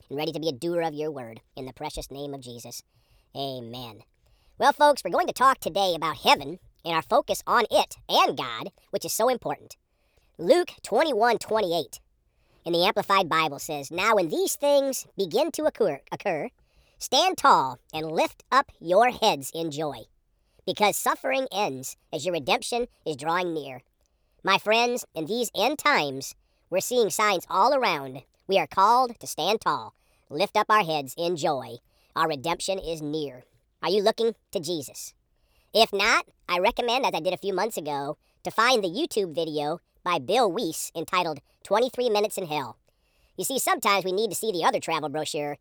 and ready to be a doer of your word in the precious name of jesus amen well folks we're going to talk today about heaven and our focus on it and god which is so important. luke twenty one twenty eight in the amplified bible says now when these things begin to occur stand tall and lift up your heads in joy. Because suffering ends as your redemption is drawing near. My friends, in these end times, we're seeing signs all around. We are called to stand tall, lift up our heads in joy. Our redemption is near. Are you looking to Jesus? If not, I recommend, as I did a few months ago, to find the YouTube video by bill weiss entitled twenty three minutes in hell you see sometimes we need to see the other travel brochure